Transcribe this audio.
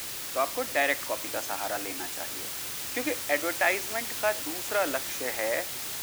तो आपको direct copy का सहारा लेना चाहिए क्योंकि एडवर्टाइजमेंट का दूसरा लक्ष्य है